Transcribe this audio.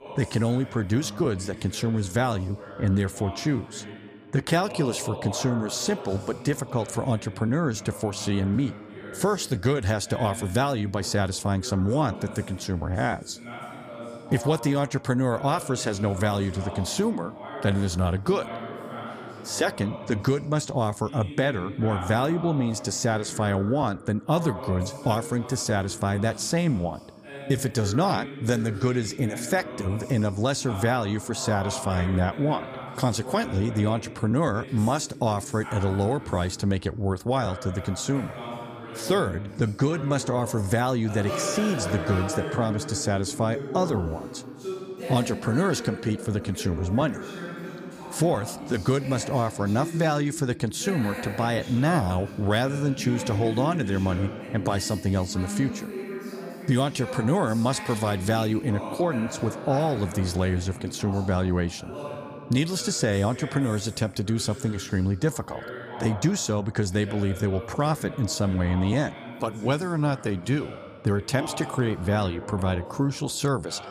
they can only produce goods that consumers value and therefore choose. The calculus for consumers is simple but difficult for entrepreneurs to foresee and meet. First, the good has to offer value by satisfying some want that the consumer has. If what the entrepreneur offers has no value to the consumer, then it is not a good. Second, the good must offer a better, more valuable means to satisfy a want than other goods offering to satisfy that same want. If it does not, then the good is ineffective and of lesser value for satisfying that want. Consequently, the entrepreneur must offer it at a lower price to make it worthwhile to the consumer. Third, the good must offer value that exceeds the goods that promise to satisfy other wants. Entrepreneurs compete for the consumer's money. Fourth, the good must offer enough value for the consumer to buy it now rather than choose to hold on to their money and buy something else in the future. The entrepreneur must provide value in accordance with all of these layers of consumer valuation. Needless to say, entrepreneurs attempt to do something extremely difficult. They do so because they believe they will profit in some way in the end. But whether or not they do, their attempts to create value provide a crucial service